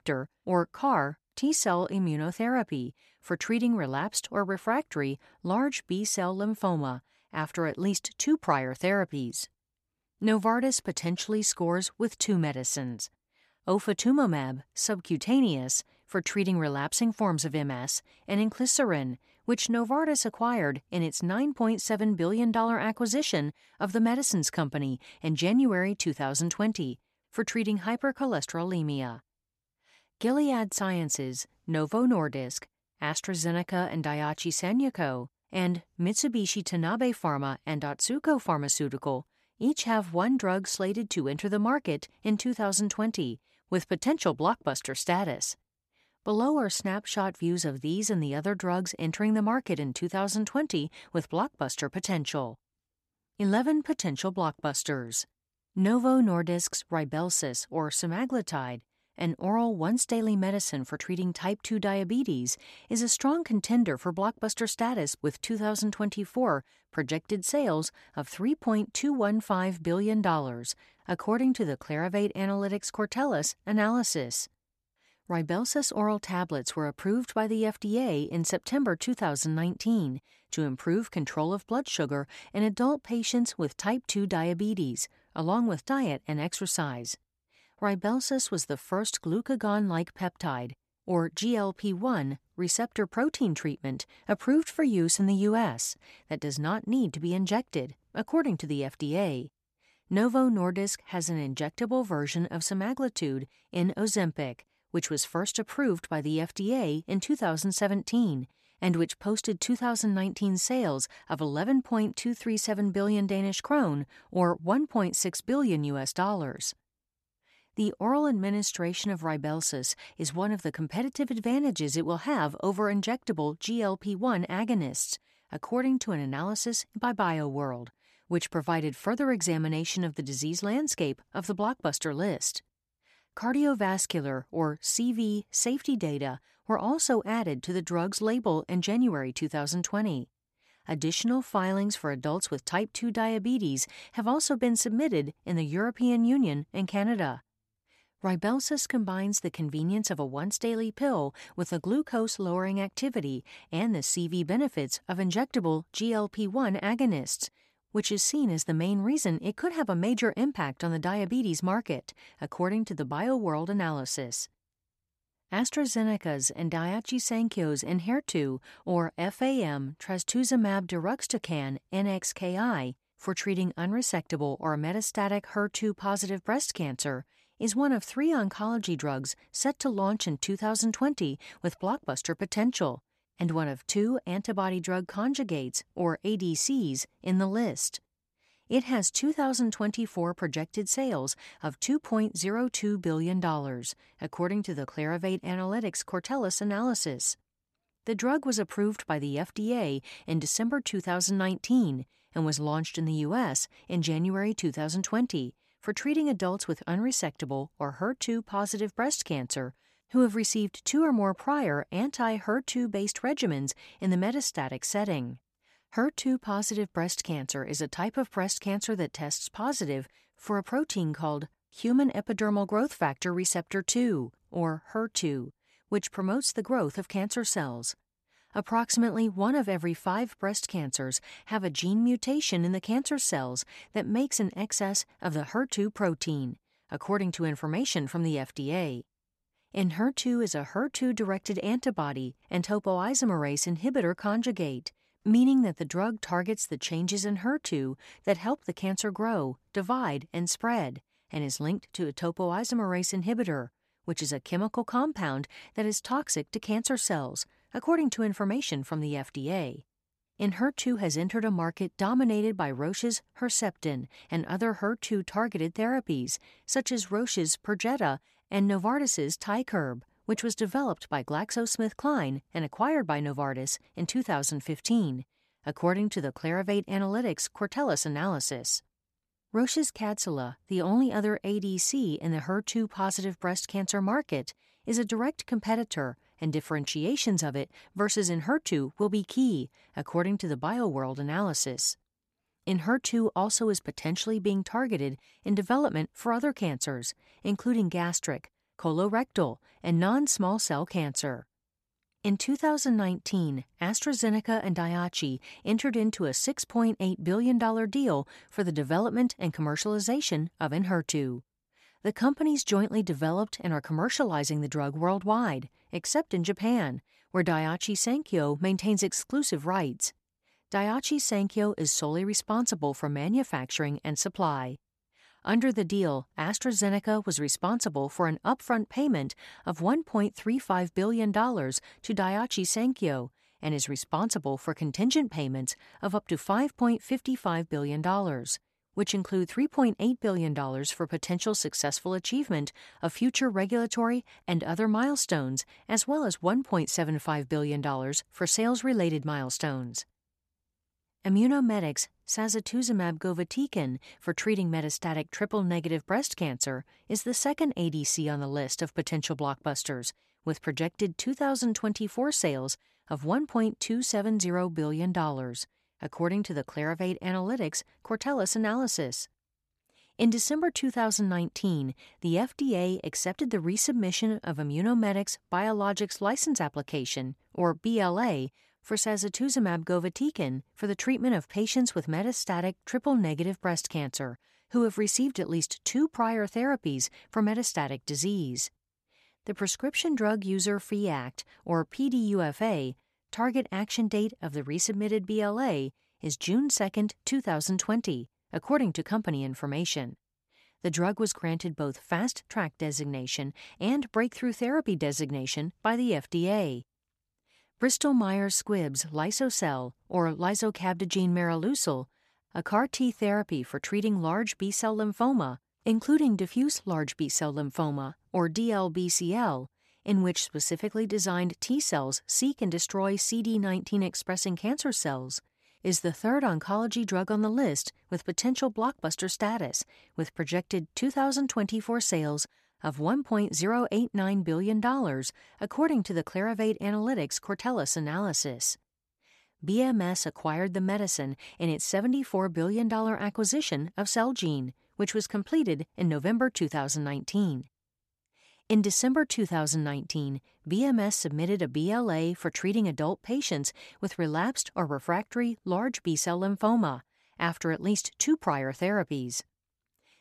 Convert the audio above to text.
or CAR. T cell immunotherapy for treating relapsed or refractory large B cell lymphoma after at least two prior therapies. Novartis potentially scores with two medicines ofatumumab subcutaneous for treating relapsing forms of MS and inclycerin, which Novartis acquired in its $9.7 billion acquisition of the medicines company in January 2020 for treating hypercholesterolemia. Gilead Sciences, Novo Nordisk, AstraZeneca and Daiichi Sankyo, and Mitsubishi Tanabe Pharma and Otsuko Pharmaceutical each have one drug slated to enter the market in 2020 with potential blockbuster status. Below are snapshot views of these and the other drugs entering the market in 2020 with blockbuster potential. 11 Potential Blockbusters Novo Nordisk's Ribelsis or Semaglutide. An oral once-daily medicine for treating type 2 diabetes is a strong contender for blockbuster status with 2024 projected sales of $3.215 billion, according to the Clarivate Analytics Cortellus analysis. Ribelsis oral tablets were approved by the FDA in September 2019 to improve control of blood sugar in adult patients with type 2 diabetes, along with diet and exercise. Ribelsis was the first glucagon like peptide, or GLP1, receptor protein treatment approved for use in the U.S. that does not need to be injected, according to the FDA. Novo Nordisk has an injectable version of Samaglitude in Ozempic, which was first approved by the FDA in 2017 and which posted 2019 sales of 11.237 billion Danish kron or 1.6 billion U.S. dollars. The oral administration of ribelsis is one of the competitive advantages it will have over injectable GLP 1 agonists, according to an analysis by BioWorld, which provided further examination of the disease landscape of the blockbuster list. Cardiovascular, or CV, safety data were also added to the drug's label in January 2020. Additional filings for adults with type 2 diabetes have also been submitted in the European Union and Canada ribelsis combines the convenience of a once daily pill with a glucose lowering activity and the cv benefits of injectable glp-1 agonists which is seen as the main reason it could have a major impact on the diabetes market according to the bioworld analysis astrazeneca's and Daiichi in her2 or fam trastuzumab diruxtacan nxki for treating unresectable or metastatic her2 positive breast cancer is one of three oncology drugs set to launch in 2020 with blockbuster potential, and one of two antibody drug conjugates or ADCs in the list. It has 2024 projected sales of $2.02 billion, according to the Clarivate Analytics Cortellus analysis. The drug was approved by the FDA in December 2019 and was launched in the US in January 2020 for treating adults with unresectable or HER2 positive breast cancer who have received two or more prior anti-HER2 based regimens in the metastatic setting HER2 positive breast cancer is a type of breast cancer that tests positive for a protein called human epidermal growth factor receptor 2 or HER2 which promotes the growth of cancer cells Approximately one of every 5 breast cancers have a gene mutation in the cancer cells that makes an excess of the HER2 protein, according to information from the FDA. In HER2 is a HER2-directed antibody and topoisomerase inhibitor conjugate, meaning that the drug targets the changes in HER2 that help the cancer grow, divide and spread, and is linked to a topoisomerase inhibitor, which is a chemical compound that is toxic to cancer cells. According to information from the FDA, in Her2 has entered a market dominated by Roche's Herceptin and other Her2-targeted therapies, such as Roche's Perjeta and Novartis's Tykerb, which was developed by GlaxoSmithKline and acquired by Novartis in 2015. According to the Clarivate Analytics Cortellis analysis, Roche's Cadza, the only other ADC in the Her2-positive breast cancer market, is a direct competitor and differentiations of it versus in her2 will be key according to the bioworld analysis in her2 also is potentially being targeted in development for other cancers including gastric colorectal and non-small cell cancer in 2019 astrazeneca and daiichi entered into a $6.8 billion deal for the development and commercialization of in 2 the companies jointly developed and are commercializing the drug worldwide, except in Japan, where Daiichi Sankyo maintains exclusive rights. Daiichi Sankyo is solely responsible for manufacturing and supply. Under the deal, AstraZeneca was responsible for an upfront payment of $1.35 billion to Daiichi Sankyo and is responsible for contingent payments of up to $5.55 billion. Which include $3.8 billion for potential successful achievement of future regulatory and other milestones, as well as $1.75 billion for sales related milestones. Immunomedics' Sazatuzumab Govatecan for treating metastatic triple negative breast cancer is the second ADC on the list of potential blockbusters, with projected 2024 sales of $1.270 billion. According to the Clarivate Analytics Cortellus analysis, in December 2019, the FDA accepted the resubmission of Immunomedics Biologics license application or BLA for sazatumab govatecan for the treatment of patients with metastatic triple-negative breast cancer who have received at least two prior therapies for metastatic disease. The Prescription Drug User Free Act or PDUFA target action date of the resubmitted BLA is June 2, 2020, according to company information. The drug was granted both fast-track designation and breakthrough therapy designation by the FDA. Bristol-Myers-Squibb's lysocell, or lysocabdogene marilucel, a CAR-T therapy for treating large B-cell lymphoma, including diffuse large B-cell lymphoma, or DLBCL, in which specifically designed T-cells seek and destroy CD19-expressing cancer cells, is the third oncology drug on the list with potential blockbuster status, with projected 2024 sales of $1.089 billion, according to the Clarivate Analytics Cortellus analysis. BMS acquired the medicine in its $74 billion acquisition of Celgene, which was completed in November 2019. In December 2019, BMS submitted a BLA for treating adult patients with relapsed or refractory large B-cell lymphoma after at least 2 prior therapies.